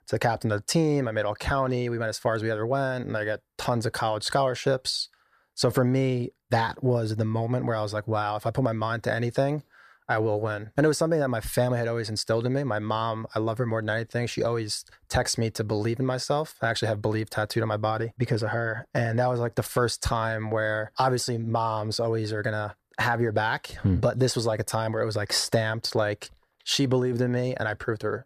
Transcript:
the captain of the team. I made all county. We went as far as we ever went, and I got tons of college scholarships. So, for me, that was the moment where I was like, wow, if I put my mind to anything, I will win. And it was something that my family had always instilled in me. My mom, I love her more than anything. She always texts me to believe in myself. I actually have belief tattooed on my body because of her. And that was like the first time where obviously moms always are going to have your back. Hmm. But this was like a time where it was like stamped, like she believed in me, and I proved her.